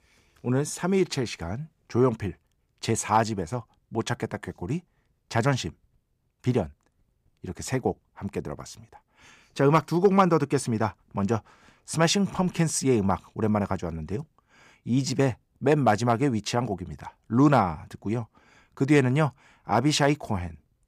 오늘 3일째 시간 조용필 제4집에서 못 찾겠다. 꾀꼬리 자존심 비련 이렇게 세곡 함께 들어봤습니다. 자, 음악 두 곡만 더 듣겠습니다. 먼저 스매싱 펌킨스의 음악 오랜만에 가져왔는데요. 이 집에 맨 마지막에 위치한 곡입니다. 루나 듣고요. 그 뒤에는요. 아비샤이 코헨.